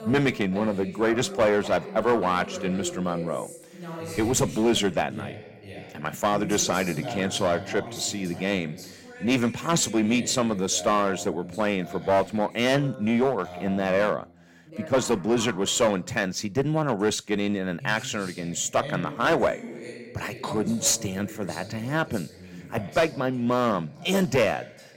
mimicking one of the greatest players i 've ever watched in Mr. Monroe. It was a blizzard that night, and my father decided to cancel our trip to see the game and even possibly meet some of the stars that were playing for Baltimore and New York in that era. Because the blizzard was so intense, he didn't want to risk getting in an accident or getting stuck on the highway. But I couldn't stand for that to happen. I begged my mom and dad,